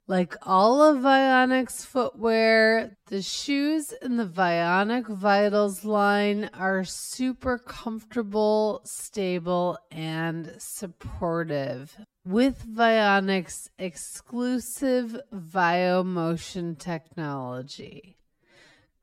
Like all of Vionic's footwear, the shoes in the Vionic Vitals line are super comfortable, stable, and supportive with Vionic's exclusive VioMotion technology.